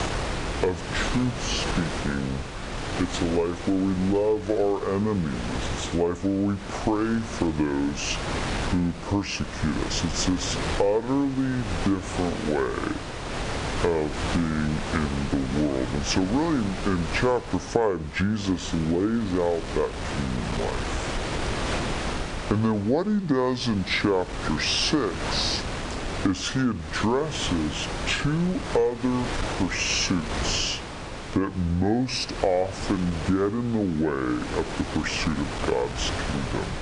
of truth speaking. It's a life where we love our enemies. It's a life where we pray for those who persecute us. It's this utterly different way. Of being in the world. And so, really, in chapter five, Jesus lays out that kingdom life. And then, what he does in chapter six is he addresses two other pursuits that most often get in the way of the pursuit of God's kingdom.